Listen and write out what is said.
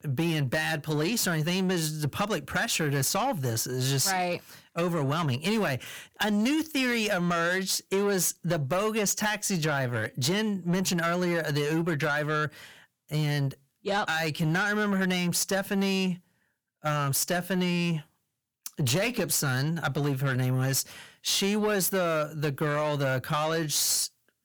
being bad police or anything, but it's the public pressure to solve this is just right overwhelming. Anyway, a new theory emerged. It was the bogus taxi driver. Jen mentioned earlier the Uber driver, and yeah, I cannot remember her name. Stephanie, um Stephanie Jacobson, I believe her name was. She was the the girl, the college.